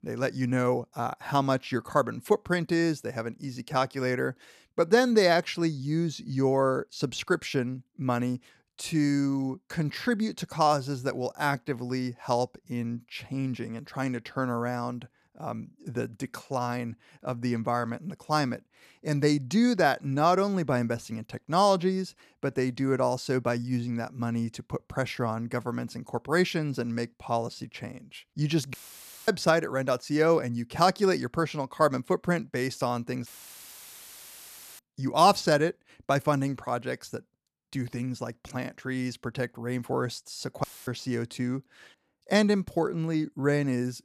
they let you know uh, how much your carbon footprint is. They have an easy calculator. But then they actually use your subscription money to contribute to causes that will actively help in changing and trying to turn around. Um, the decline of the environment and the climate and they do that not only by investing in technologies but they do it also by using that money to put pressure on governments and corporations and make policy change you just go website at ren.co and you calculate your personal carbon footprint based on things you offset it by funding projects that do things like plant trees protect rainforests sequester co2 and importantly ren is